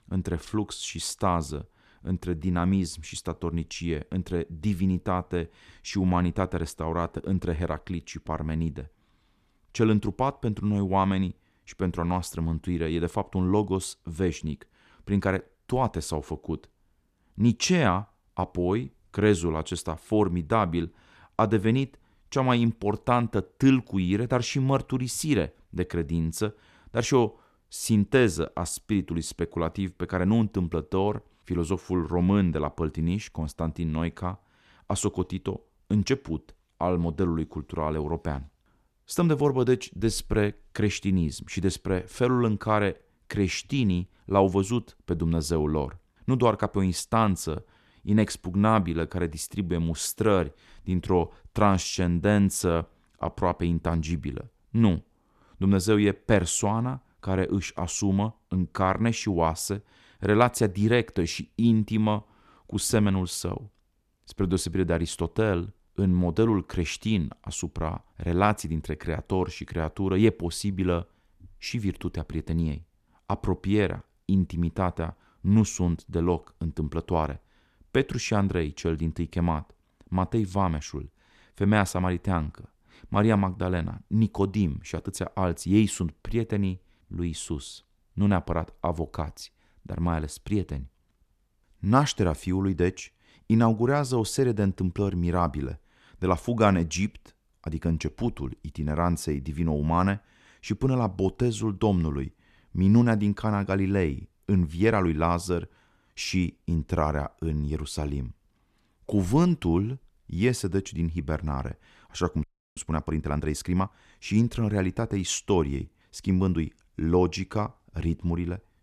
între flux și stază, între dinamism și statornicie, între divinitate și umanitate restaurată, între Heraclit și Parmenide, cel întrupat pentru noi oamenii și pentru o noastră mântuire, e de fapt un logos veșnic, prin care toate s-au făcut. Nicea, apoi, crezul acesta formidabil, a devenit cea mai importantă tilcuire, dar și mărturisire de credință, dar și o sinteză a spiritului speculativ pe care nu întâmplător filozoful român de la Păltiniș, Constantin Noica, a socotit-o început al modelului cultural european. Stăm de vorbă, deci, despre creștinism și despre felul în care creștinii l-au văzut pe Dumnezeu lor, nu doar ca pe o instanță inexpugnabilă care distribuie mustrări dintr-o transcendență aproape intangibilă. Nu. Dumnezeu e persoana care își asumă în carne și oase relația directă și intimă cu semenul său. Spre deosebire de Aristotel, în modelul creștin asupra relației dintre creator și creatură e posibilă și virtutea prieteniei. Apropierea, intimitatea nu sunt deloc întâmplătoare. Petru și Andrei, cel din tâi chemat, Matei Vameșul, femeia samariteancă, Maria Magdalena, Nicodim și atâția alți, ei sunt prietenii lui Isus, nu neapărat avocați, dar mai ales prieteni. Nașterea fiului, deci, inaugurează o serie de întâmplări mirabile, de la fuga în Egipt, adică începutul itineranței divino-umane, și până la botezul Domnului, minunea din Cana Galilei, învierea lui Lazăr și intrarea în Ierusalim. Cuvântul iese deci din hibernare, așa cum spunea părintele Andrei Scrima, și intră în realitatea istoriei, schimbându-i logica, ritmurile